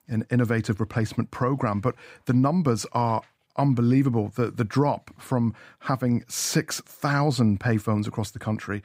an innovative replacement program, but the numbers are Unbelievable! The the drop from having six thousand payphones across the country.